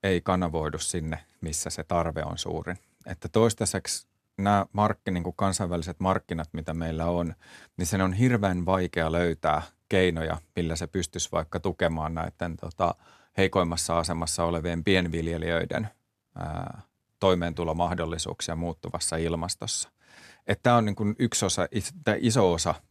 ei kanavoidu sinne, missä se tarve on suurin. Että toistaiseksi Nämä markki, niin kuin kansainväliset markkinat, mitä meillä on, niin sen on hirveän vaikea löytää keinoja, millä se pystyisi vaikka tukemaan näiden tota, heikoimmassa asemassa olevien pienviljelijöiden ää, toimeentulomahdollisuuksia muuttuvassa ilmastossa. Tämä on niin kuin yksi osa, iso osa